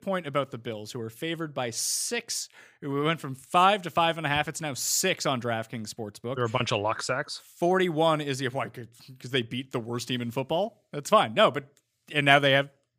point about the Bills, who are favored by six. We went from five to five and a half. It's now six on DraftKings Sportsbook. They're a bunch of luck sacks. 41 is the why because they beat the worst team in football. That's fine. No, but and now they have.